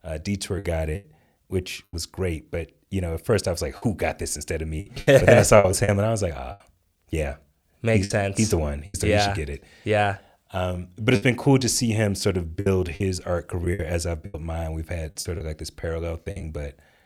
uh, Detour got it, which was great. But you know, at first I was like, "Who got this instead of me?" but then I saw it was him, and I was like, "Ah, oh, yeah, makes he's, sense. He's the one. He's the, yeah. He should get it." Yeah. Um, but it's been cool to see him sort of build his art career as I've built mine. We've had sort of like this parallel thing, but.